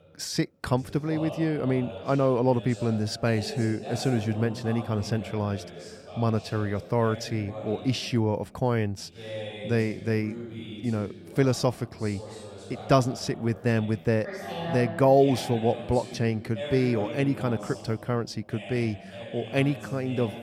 sit comfortably with you I mean I know a lot of people in this space who as soon as you'd mention any kind of centralized monetary authority or issuer of coins they they you know philosophically it doesn't sit with them with their their goals for what blockchain could be or any kind of cryptocurrency could be or any kind of